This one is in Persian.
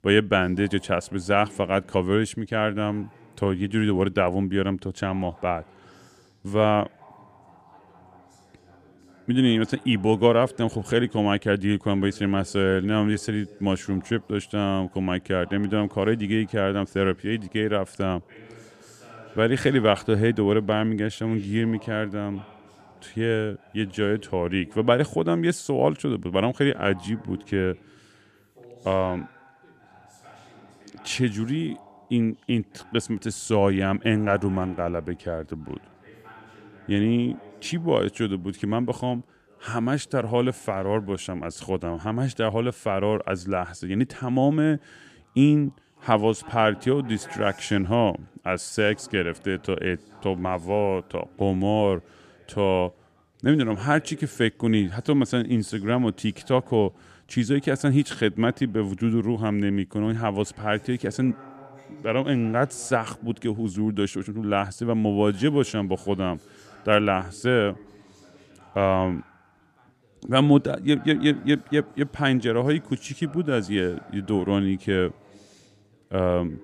با یه بنده یا چسب زخم فقط کاورش میکردم تا یه جوری دوباره دوام بیارم تا چند ماه بعد و میدونی مثلا ایبوگا رفتم خب خیلی کمک کرد دیگه کنم با یه سری مسائل نه هم یه سری ماشروم تریپ داشتم کمک کرد میدونم کارهای دیگه ای کردم تراپی های دیگه ای رفتم ولی خیلی وقتا هی دوباره برمیگشتم و گیر میکردم توی یه جای تاریک و برای خودم یه سوال شده بود برام خیلی عجیب بود که چجوری این, این قسمت سایم انقدر رو من غلبه کرده بود یعنی چی باعث شده بود که من بخوام همش در حال فرار باشم از خودم همش در حال فرار از لحظه یعنی تمام این حواظ پرتی و دیسترکشن ها از سکس گرفته تا, ات... تا مواد تا قمار تا نمیدونم هر چی که فکر کنید حتی مثلا اینستاگرام و تیک تاک و چیزهایی که اصلا هیچ خدمتی به وجود رو هم نمیکنه این پرتی که اصلا برام انقدر سخت بود که حضور داشته باشم تو لحظه و مواجه باشم با خودم در لحظه و یه، یه، یه،, یه, یه, یه پنجره های کوچیکی بود از یه دورانی که